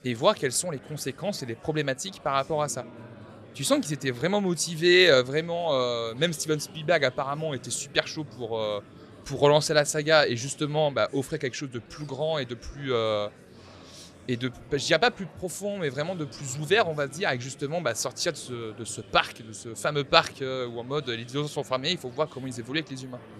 et voir quelles sont les conséquences et les problématiques par rapport à ça. Tu sens qu'ils étaient vraiment motivés, vraiment. Euh, même Steven Spielberg apparemment était super chaud pour euh, pour relancer la saga et justement bah, offrir quelque chose de plus grand et de plus euh, et de je dirais pas plus profond mais vraiment de plus ouvert on va dire avec justement bah, sortir de ce, de ce parc, de ce fameux parc où en mode les dinosaures sont fermés. Il faut voir comment ils évoluent avec les humains.